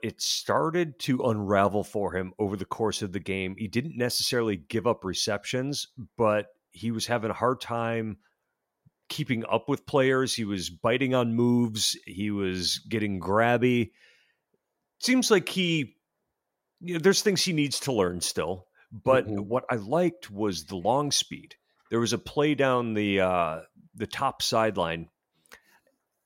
it started to unravel for him over the course of the game. He didn't necessarily give up receptions, but he was having a hard time keeping up with players. he was biting on moves, he was getting grabby. It seems like he you know, there's things he needs to learn still, but mm-hmm. what I liked was the long speed. There was a play down the uh, the top sideline